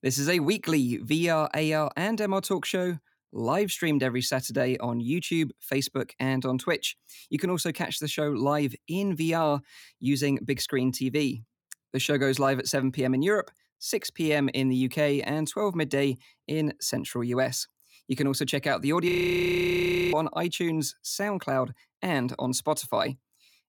This is a weekly VR, AR, and MR talk show live streamed every Saturday on YouTube, Facebook, and on Twitch. You can also catch the show live in VR using big screen TV. The show goes live at 7 p.m. in Europe, 6 p.m. in the UK, and 12 midday in central US. You can also check out the audio on iTunes, SoundCloud, and on Spotify.